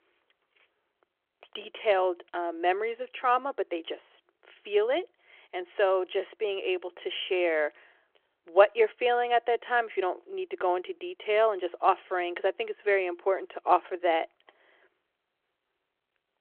detailed uh, memories of trauma, but they just feel it. And so just being able to share. What you're feeling at that time, if you don't need to go into detail and just offering, because I think it's very important to offer that